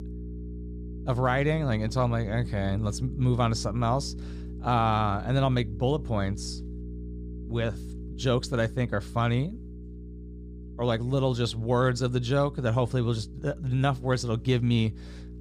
of writing like until i'm like okay let's move on to something else uh, and then i'll make bullet points with jokes that i think are funny or like little just words of the joke that hopefully will just enough words that will give me